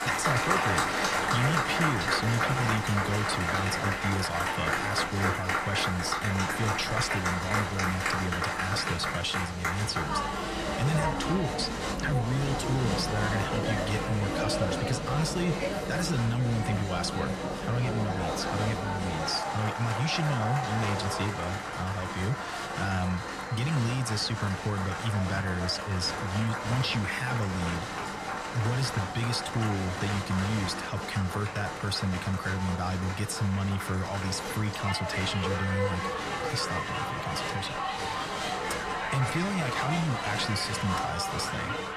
that's not appropriate you need peers you need people that you can go to bounce ideas off of ask really hard questions and feel trusted and vulnerable enough to be able to ask those questions and get answers and then have tools have real tools that are going to help you get more customers because honestly that is the number one thing people ask for how do i get more leads how do i get more leads how do i get, i'm like you should know you're an agency but i'll help you um, getting leads is super important but even better is is you once you have a lead what is the biggest tool that you can use to help convert that person become credibly invaluable get some money for all these free consultations you're doing like oh, please stop doing free consultation and feeling like how do you actually systematize this thing